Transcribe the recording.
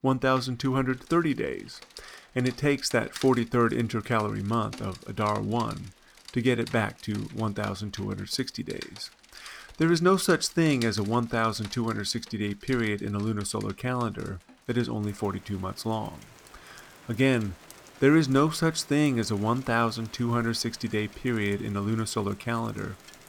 1,230 days, and it takes that 43rd intercalary month of Adar 1 to get it back to 1,260 days. There is no such thing as a 1,260 day period in a lunisolar calendar that is only 42 months long. Again, there is no such thing as a 1,260 day period in a lunisolar calendar.